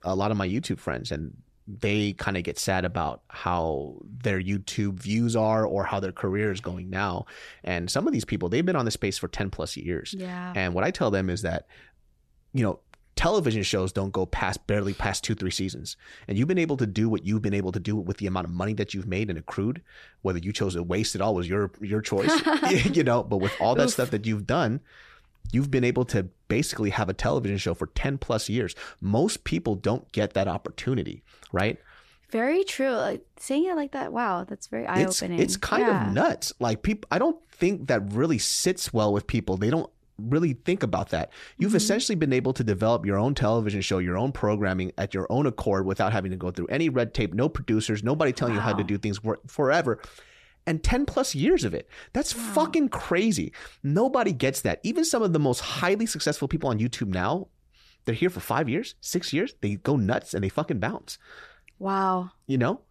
a lot of my YouTube friends and they kind of get sad about how their YouTube views are or how their career is going now, and some of these people they've been on the space for ten plus years, yeah. and what I tell them is that you know television shows don't go past barely past two, three seasons, and you've been able to do what you've been able to do with the amount of money that you've made and accrued, whether you chose to waste it all was your your choice, you know, but with all that Oof. stuff that you've done. You've been able to basically have a television show for ten plus years. Most people don't get that opportunity, right? Very true. Like saying it like that. Wow, that's very eye opening. It's, it's kind yeah. of nuts. Like people, I don't think that really sits well with people. They don't really think about that. You've mm-hmm. essentially been able to develop your own television show, your own programming at your own accord, without having to go through any red tape, no producers, nobody telling wow. you how to do things forever. And ten plus years of it—that's wow. fucking crazy. Nobody gets that. Even some of the most highly successful people on YouTube now—they're here for five years, six years—they go nuts and they fucking bounce. Wow. You know